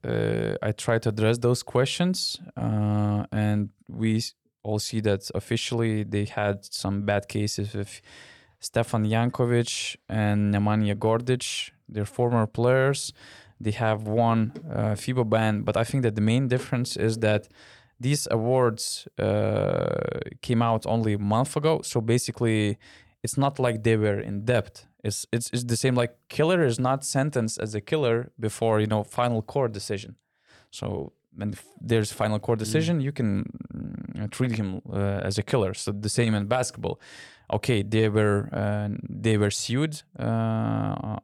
Uh, I tried to address those questions. Uh, and we all see that officially they had some bad cases with Stefan Jankovic and Nemanja Gordic, their former players. They have won uh, FIBA ban. But I think that the main difference is that these awards uh, came out only a month ago. So basically, it's not like they were in debt it's, it's it's the same like killer is not sentenced as a killer before you know final court decision so when there's final court decision mm. you can treat him uh, as a killer so the same in basketball okay they were uh, they were sued